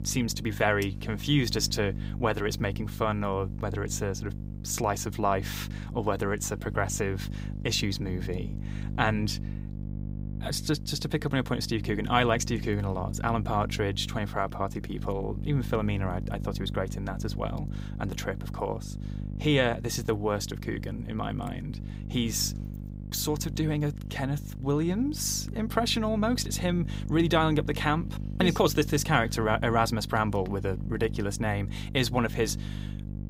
seems to be very confused as to whether it's making fun or whether it's a sort of slice of life or whether it's a progressive issues movie. And just, just to pick up on your point Steve Coogan, I like Steve Coogan a lot. Alan Partridge, 24-Hour Party People, even Philomena, I, I thought he was great in that as well, and The Trip, of course. Here, this is the worst of Coogan, in my mind. He's... Sort of doing a Kenneth Williams impression, almost. It's him really dialing up the camp. I and mean, of course, this this character Erasmus Bramble, with a ridiculous name, is one of his.